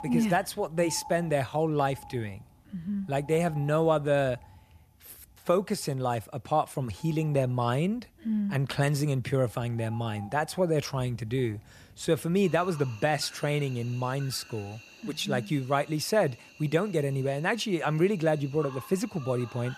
because yeah. that's what they spend their whole life doing. Mm-hmm. Like they have no other. Focus in life apart from healing their mind mm. and cleansing and purifying their mind. That's what they're trying to do. So, for me, that was the best training in mind school, which, mm-hmm. like you rightly said, we don't get anywhere. And actually, I'm really glad you brought up the physical body point